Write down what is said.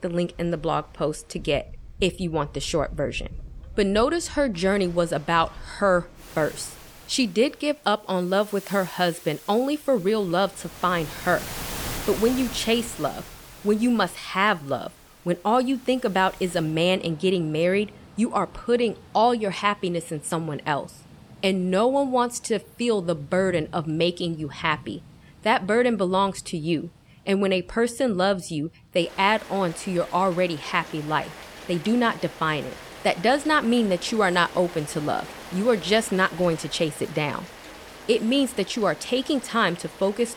the link in the blog post to get if you want the short version. But notice her journey was about her first. She did give up on love with her husband only for real love to find her. But when you chase love, when you must have love, when all you think about is a man and getting married, you are putting all your happiness in someone else. And no one wants to feel the burden of making you happy. That burden belongs to you. And when a person loves you, they add on to your already happy life, they do not define it. That does not mean that you are not open to love. You are just not going to chase it down. It means that you are taking time to focus